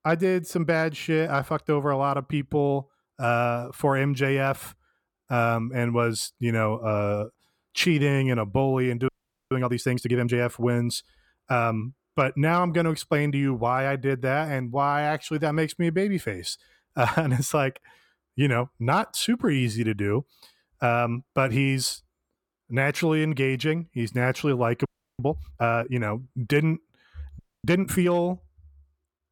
I did some bad shit. I fucked over a lot of people, uh, for MJF, um, and was, you know, uh, cheating and a bully and doing all these things to give m.j.f. wins um, but now i'm going to explain to you why i did that and why actually that makes me a baby face uh, and it's like you know not super easy to do um, but he's naturally engaging he's naturally likable uh, you know didn't didn't feel